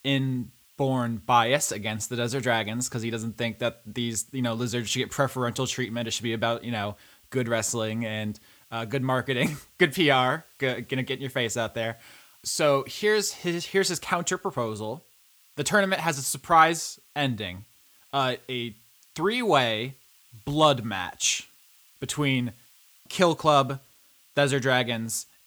inborn bias against the desert dragons because he doesn't think that these you know lizards should get preferential treatment. It should be about you know good wrestling and. Uh, good marketing good pr gonna get in your face out there so here's his, here's his counter proposal the tournament has a surprise ending uh, a three-way blood match between kill club desert dragons